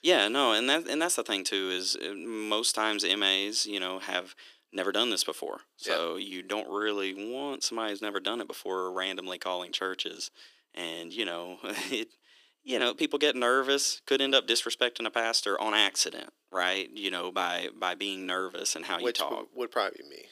yeah, no, and that and that's the thing too is most times MAs you know have never done this before, so yeah. you don't really want somebody who's never done it before randomly calling churches, and you know, it, you know, people get nervous, could end up disrespecting a pastor on accident, right? You know, by by being nervous and how Which you talk w- would probably be me.